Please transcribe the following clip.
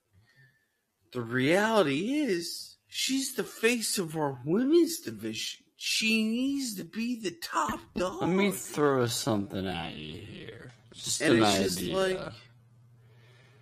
the reality is she's the face of our women's division. She needs to be the top dog. Let me throw something at you here. Just and an it's idea. Just like,